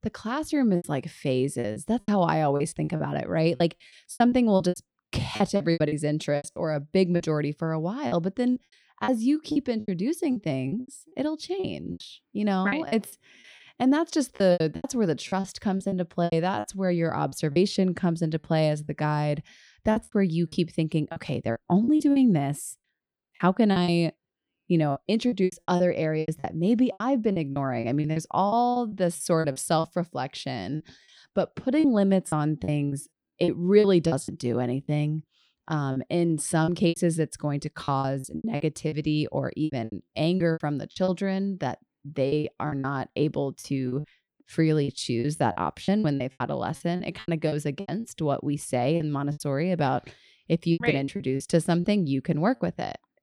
the classroom is like phases. That's how I always think about it, right? Like something will just catch everybody's interest or a big majority for a while, but then as you keep introducing things it'll change you know right. it's and that's just the that's where the trust comes into play that's where your observation comes into play as the guide that's where you keep thinking okay they're only doing this how can i you know introduce other areas that maybe i've been ignoring i mean there's all this sort of self reflection but putting limits on things it really doesn't do anything um, in some cases, it's going to cause negativity or even anger from the children that they are not able to freely choose that option when they've had a lesson. It kind of goes against what we say in Montessori about if you've right. been introduced to something, you can work with it